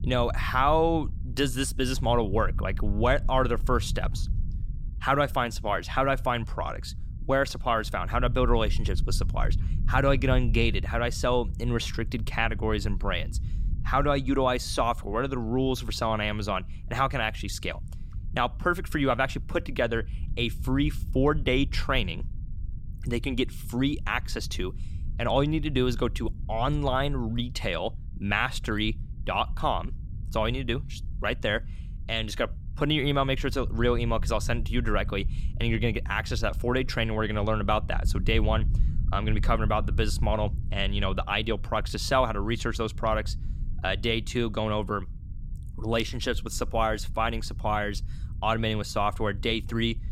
you know how does this business model work like what are the first steps how do i find suppliers how do i find products where are suppliers found how do i build relationships with suppliers how do i get ungated how do i sell in restricted categories and brands how do i utilize software what are the rules for selling on amazon and how can i actually scale now perfect for you i've actually put together a free four day training they can get free access to and all you need to do is go to online retail that's all you need to do just right there and just go put in your email, make sure it's a real email because I'll send it to you directly. And you're going to get access to that four day training where you're going to learn about that. So day one, I'm going to be covering about the business model and you know, the ideal products to sell, how to research those products. Uh, day two, going over relationships with suppliers, finding suppliers, automating with software. Day three,